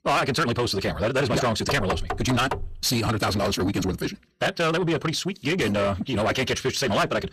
Oh, I can certainly pose to the camera. that, that is my yeah. strong suit. The camera loves me. Could you not see a hundred thousand dollars for a weekend's worth of fishing? That uh, that would be a pretty sweet gig. And uh, you know, I can't catch fish to save my life, but I could